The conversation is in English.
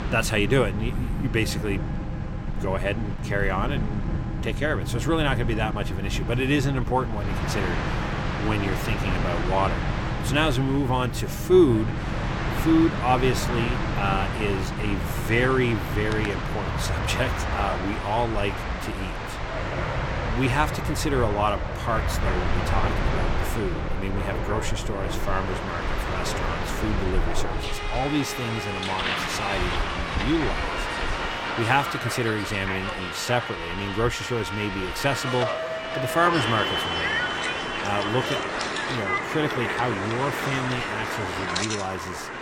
That's how you do it. And you, you basically go ahead and carry on and take care of it. So it's really not going to be that much of an issue, but it is an important one to consider when you're thinking about water. So, now as we move on to food, food obviously uh, is a very, very important subject. Uh, we all like to eat. We have to consider a lot of parts, though, when we talk about the food. I mean, we have grocery stores, farmers markets, restaurants, food delivery services, all these things in a modern society that we utilize. We have to consider examining each separately. I mean, grocery stores may be accessible, but the farmers markets remain open. Uh, look at you know, critically, how your family accesses and utilizes